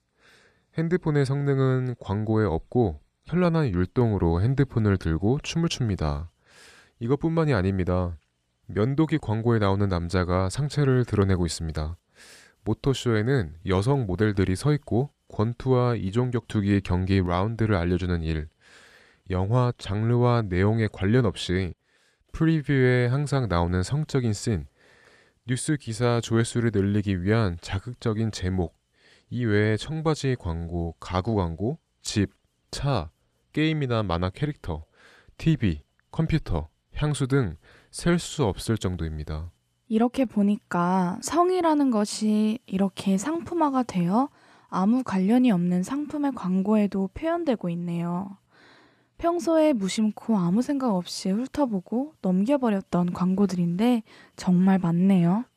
핸드폰의 성능은 광고에 없고 현란한 율동으로 핸드폰을 들고 춤을 춥니다. 이것뿐만이 아닙니다. 면도기 광고에 나오는 남자가 상체를 드러내고 있습니다. 모터쇼에는 여성 모델들이 서 있고 권투와 이종격투기의 경기 라운드를 알려주는 일, 영화 장르와 내용에 관련없이 프리뷰에 항상 나오는 성적인 씬, 뉴스 기사 조회수를 늘리기 위한 자극적인 제목, 이 외에 청바지 광고, 가구 광고, 집, 차, 게임이나 만화 캐릭터, TV, 컴퓨터, 향수 등셀수 없을 정도입니다. 이렇게 보니까 성이라는 것이 이렇게 상품화가 되어 아무 관련이 없는 상품의 광고에도 표현되고 있네요. 평소에 무심코 아무 생각 없이 훑어보고 넘겨버렸던 광고들인데 정말 많네요.